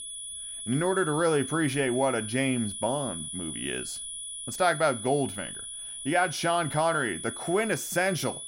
And in order to really appreciate what a James Bond movie is, Let's talk about Goldfinger. You got Sean Connery, the quintessential